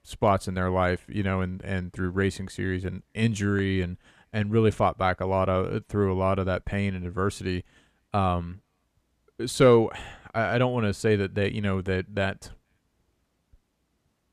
spots in their life you know and and through racing series and injury and and really fought back a lot of, through a lot of that pain and adversity. Um, so I, I don't want to say that they, you know, that, that